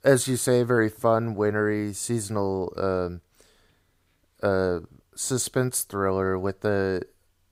as you say, very fun, wintry, seasonal, um, uh suspense thriller with